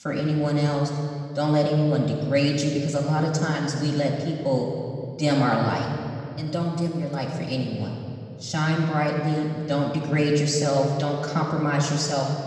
for anyone else. Don't let anyone degrade you because a lot of times we let people dim our light and don't dim your light for anyone. Shine brightly, don't degrade yourself, don't compromise yourself.